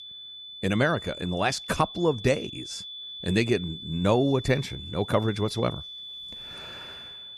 in America in the last couple of days, and they get no attention, no coverage whatsoever.